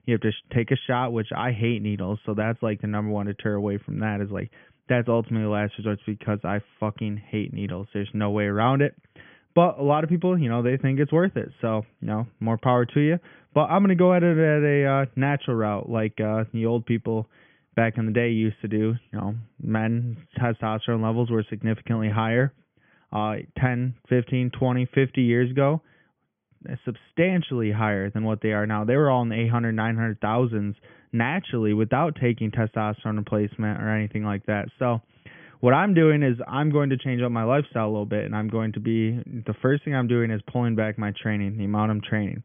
you have to sh- take a shot which i hate needles so that's like the number one to tear away from that is like that's ultimately the last resort because i fucking hate needles there's no way around it but a lot of people you know they think it's worth it so you know more power to you but i'm gonna go at it at a uh, natural route like uh, the old people back in the day used to do you know men testosterone levels were significantly higher uh, 10 15 20 50 years ago Substantially higher than what they are now. They were all in the 800, 900,000s naturally without taking testosterone replacement or anything like that. So, what I'm doing is I'm going to change up my lifestyle a little bit. And I'm going to be the first thing I'm doing is pulling back my training, the amount I'm training,